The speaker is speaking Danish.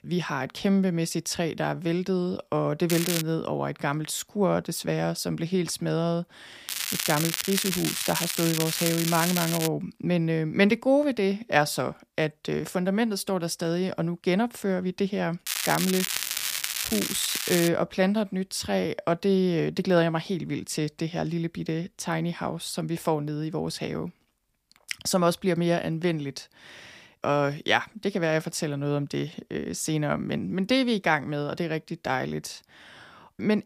Vi har et kæmpemæssigt træ, der er væltet, og det væltede ned over et gammelt skur, desværre, som blev helt smadret. Et gammelt grisehus, der har stået i vores have i mange, mange år. Men, øh, men det gode ved det er så, at øh, fundamentet står der stadig, og nu genopfører vi det her gamle hus øh, og planter et nyt træ. Og det, øh, det glæder jeg mig helt vildt til, det her lille bitte tiny house, som vi får nede i vores have, som også bliver mere anvendeligt. Og ja, det kan være, at jeg fortæller noget om det øh, senere, men, men det er vi i gang med, og det er rigtig dejligt. Men